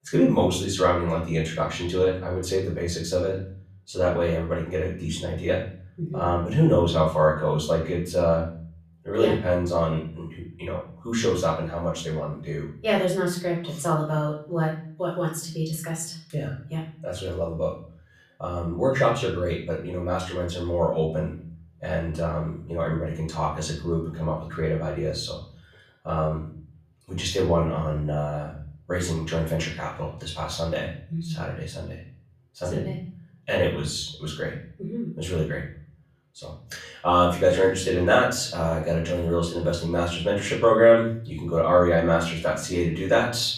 It's going to be mostly surrounding like the introduction to it, I would say the basics of it. So that way everybody can get a decent idea. Mm-hmm. Um, but who knows how far it goes. Like it's uh, it really yeah. depends on, you know, who shows up and how much they want to do yeah there's no script it's all about what what wants to be discussed yeah yeah that's what i love about um, workshops are great but you know masterminds are more open and um, you know everybody can talk as a group and come up with creative ideas so um, we just did one on uh, raising joint venture capital this past sunday mm-hmm. saturday sunday, sunday sunday and it was it was great mm-hmm. it was really great so, uh, if you guys are interested in that, uh, got to join the Real Estate Investing Masters mentorship program. You can go to REIMasters.ca to do that.